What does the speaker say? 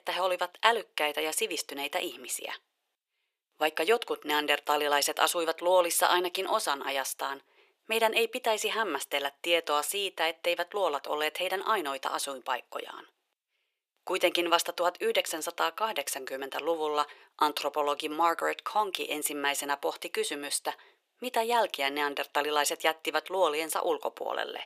he olivat älykkäitä ja sivistyneitä ihmisiä vaikka jotkut neandertalilaiset asuivat luolissa ainakin osan ajastaan, meidän ei pitäisi hämmästellä tietoa siitä, etteivät luolat olleet heidän ainoita asuinpaikkojaan. Kuitenkin vasta 1980-luvulla antropologi Margaret Conkey ensimmäisenä pohti kysymystä, mitä jälkiä neandertalilaiset jättivät luoliensa ulkopuolelle.